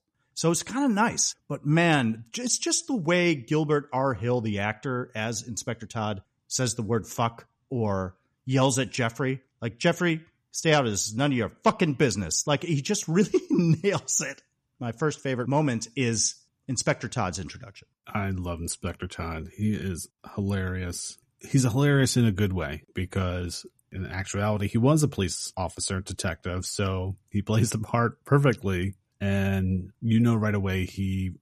So it's kind of nice. But man, it's just the way Gilbert R. Hill, the actor, as Inspector Todd, says the word fuck or yells at Jeffrey. Like, Jeffrey, stay out of None of your fucking business. Like he just really nails it. My first favorite moment is Inspector Todd's introduction. I love Inspector Todd. He is hilarious. He's hilarious in a good way because in actuality, he was a police officer detective, so he plays the part perfectly. And you know right away, he